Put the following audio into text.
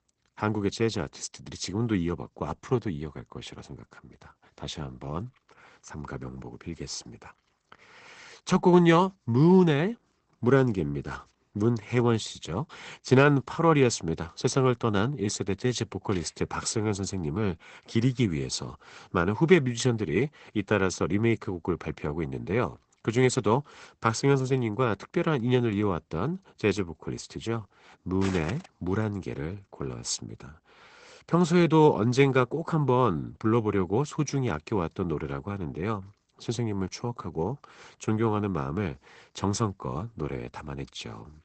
한국의 재즈 아티스트들이 지금도 이어받고 앞으로도 이어갈 것이라 생각합니다. 다시 한번 삼가 명복을 빌겠습니다. 첫 곡은요, 문의 물안개입니다. 문 해원씨죠. 지난 8월이었습니다. 세상을 떠난 1 세대 재즈 보컬리스트 박성현 선생님을 기리기 위해서 많은 후배 뮤지션들이 이따라서 리메이크 곡을 발표하고 있는데요. 그 중에서도 박성현 선생님과 특별한 인연을 이어왔던 재즈 보컬리스트죠, 문의 물안개를 골라왔습니다. 평소에도 언젠가 꼭 한번 불러보려고 소중히 아껴왔던 노래라고 하는데요. 선생님을 추억하고 존경하는 마음을 정성껏 노래에 담아냈죠.